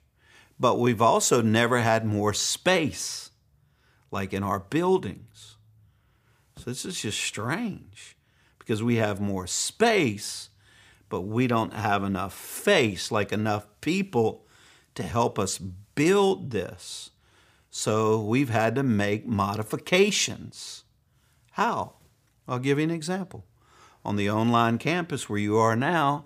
But we've also never had more space like in our buildings. So this is just strange because we have more space, but we don't have enough face, like enough people to help us build this. So we've had to make modifications. How? I'll give you an example. On the online campus where you are now,